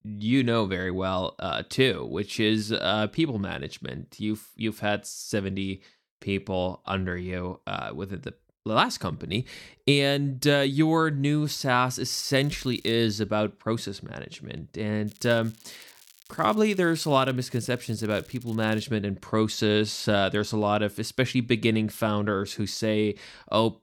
you know very well uh, too, which is uh, people management. You've you've had seventy people under you uh, within the last company, and uh, your new SaaS essentially is about process management and. Um, Probably there's a lot of misconceptions about people management and process. Uh, there's a lot of, especially beginning founders who say, "Oh,